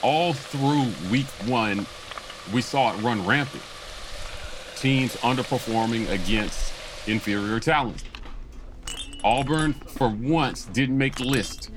All through week one, we saw it run rampant. Teams underperforming against inferior talents. Auburn, for once, didn't make the list.